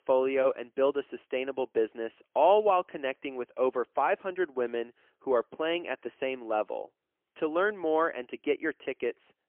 and build a sustainable business all while connecting with over 500 women who are playing at the same level. To learn more and to get your tickets,